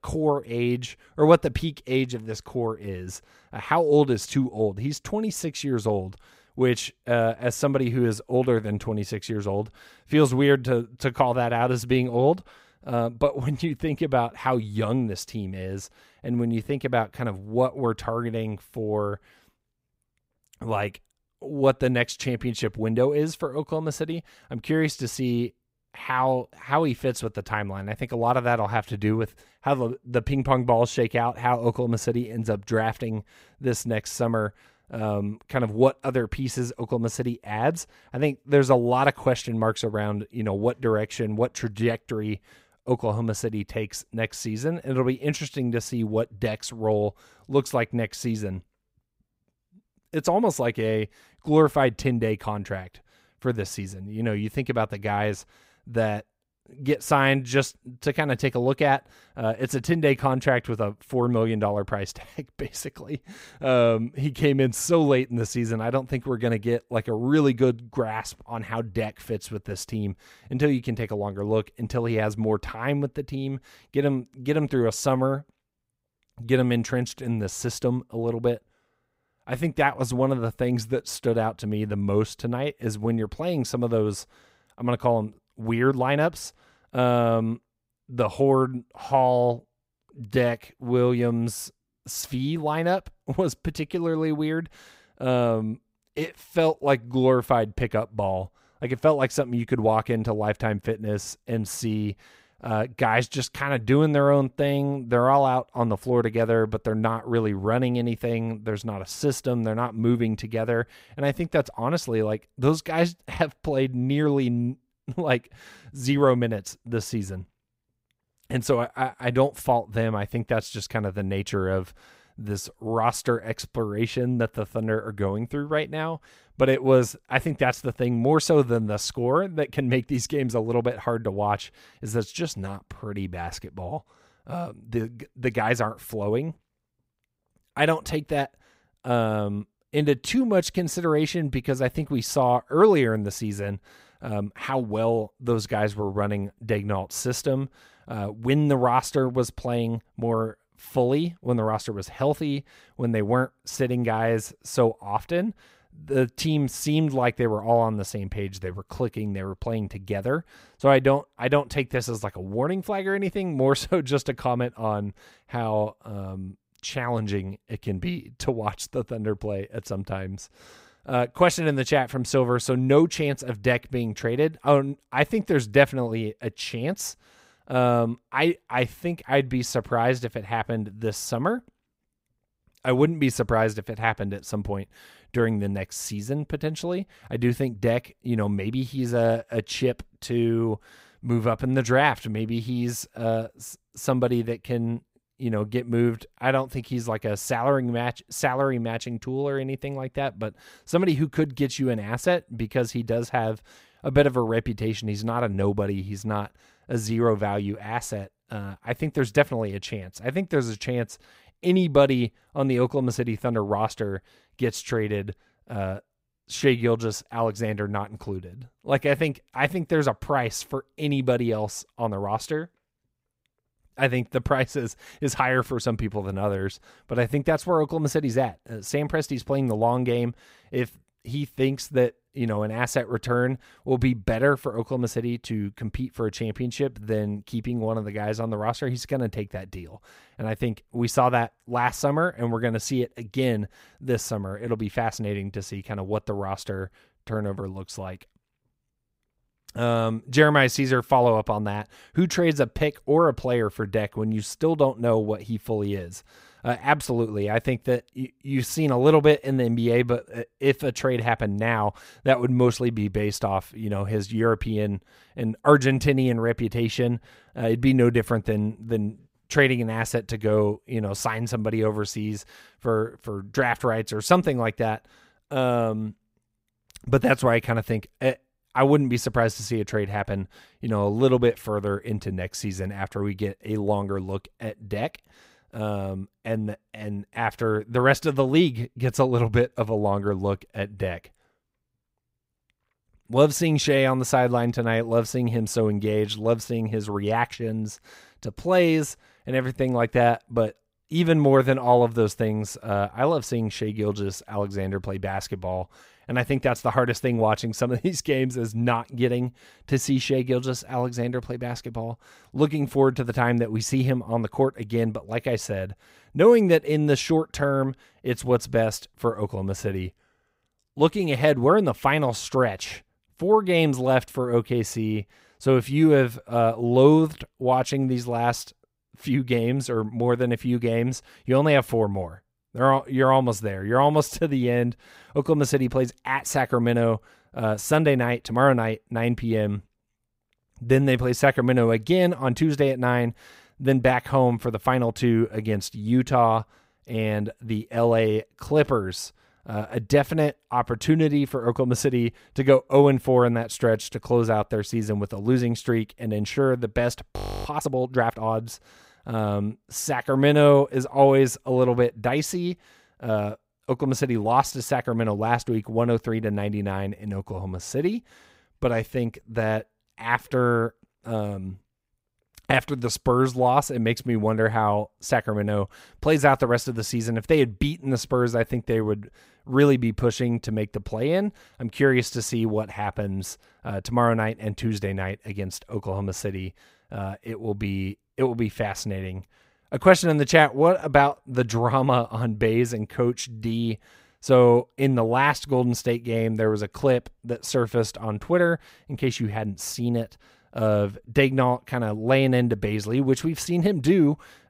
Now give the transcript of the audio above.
core age or what the peak age of this core is uh, how old is too old he's 26 years old which uh, as somebody who is older than 26 years old feels weird to to call that out as being old uh, but when you think about how young this team is and when you think about kind of what we're targeting for like what the next championship window is for oklahoma city i'm curious to see how how he fits with the timeline i think a lot of that'll have to do with how the ping pong balls shake out how oklahoma city ends up drafting this next summer um, kind of what other pieces oklahoma city adds i think there's a lot of question marks around you know what direction what trajectory Oklahoma City takes next season and it'll be interesting to see what Dex's role looks like next season. It's almost like a glorified 10-day contract for this season. You know, you think about the guys that get signed just to kind of take a look at uh, it's a 10-day contract with a 4 million dollar price tag basically um he came in so late in the season i don't think we're going to get like a really good grasp on how deck fits with this team until you can take a longer look until he has more time with the team get him get him through a summer get him entrenched in the system a little bit i think that was one of the things that stood out to me the most tonight is when you're playing some of those i'm going to call them weird lineups um the horde hall deck williams phi lineup was particularly weird um it felt like glorified pickup ball like it felt like something you could walk into lifetime fitness and see uh guys just kind of doing their own thing they're all out on the floor together but they're not really running anything there's not a system they're not moving together and i think that's honestly like those guys have played nearly like zero minutes this season. And so I, I don't fault them. I think that's just kind of the nature of this roster exploration that the Thunder are going through right now. But it was, I think that's the thing more so than the score that can make these games a little bit hard to watch is that it's just not pretty basketball. Uh, the, the guys aren't flowing. I don't take that um, into too much consideration because I think we saw earlier in the season. Um, how well those guys were running Dagnault's system uh, when the roster was playing more fully, when the roster was healthy, when they weren't sitting guys so often, the team seemed like they were all on the same page. They were clicking, they were playing together. So I don't, I don't take this as like a warning flag or anything more so just a comment on how um, challenging it can be to watch the Thunder play at some times. Uh, question in the chat from silver so no chance of deck being traded i, I think there's definitely a chance um, i I think i'd be surprised if it happened this summer i wouldn't be surprised if it happened at some point during the next season potentially i do think deck you know maybe he's a, a chip to move up in the draft maybe he's uh s- somebody that can you know, get moved. I don't think he's like a salary match, salary matching tool or anything like that, but somebody who could get you an asset because he does have a bit of a reputation. He's not a nobody. He's not a zero value asset. Uh, I think there's definitely a chance. I think there's a chance anybody on the Oklahoma city thunder roster gets traded. Uh, Shea Gilgis, Alexander, not included. Like, I think, I think there's a price for anybody else on the roster. I think the price is, is higher for some people than others, but I think that's where Oklahoma City's at. Uh, Sam is playing the long game. If he thinks that you know an asset return will be better for Oklahoma City to compete for a championship than keeping one of the guys on the roster, he's going to take that deal. and I think we saw that last summer, and we're going to see it again this summer. It'll be fascinating to see kind of what the roster turnover looks like. Um, jeremiah caesar follow up on that who trades a pick or a player for deck when you still don't know what he fully is uh, absolutely i think that y- you've seen a little bit in the nba but uh, if a trade happened now that would mostly be based off you know his european and argentinian reputation uh, it'd be no different than than trading an asset to go you know sign somebody overseas for for draft rights or something like that um but that's where i kind of think uh, I wouldn't be surprised to see a trade happen, you know, a little bit further into next season after we get a longer look at deck, um, and and after the rest of the league gets a little bit of a longer look at deck. Love seeing Shay on the sideline tonight. Love seeing him so engaged. Love seeing his reactions to plays and everything like that. But even more than all of those things, uh, I love seeing Shea Gilgis Alexander play basketball. And I think that's the hardest thing watching some of these games is not getting to see Shea Gilgis Alexander play basketball. Looking forward to the time that we see him on the court again. But like I said, knowing that in the short term, it's what's best for Oklahoma City. Looking ahead, we're in the final stretch. Four games left for OKC. So if you have uh, loathed watching these last few games or more than a few games, you only have four more. They're all, you're almost there. You're almost to the end. Oklahoma City plays at Sacramento uh, Sunday night. Tomorrow night, 9 p.m. Then they play Sacramento again on Tuesday at nine. Then back home for the final two against Utah and the L.A. Clippers. Uh, a definite opportunity for Oklahoma City to go 0 four in that stretch to close out their season with a losing streak and ensure the best possible draft odds. Um Sacramento is always a little bit dicey. Uh Oklahoma City lost to Sacramento last week 103 to 99 in Oklahoma City, but I think that after um after the Spurs loss it makes me wonder how Sacramento plays out the rest of the season. If they had beaten the Spurs, I think they would really be pushing to make the play-in. I'm curious to see what happens uh tomorrow night and Tuesday night against Oklahoma City. Uh, it will be it will be fascinating. A question in the chat: What about the drama on Bays and Coach D? So, in the last Golden State game, there was a clip that surfaced on Twitter. In case you hadn't seen it, of Dagnall kind of laying into Baysley, which we've seen him do,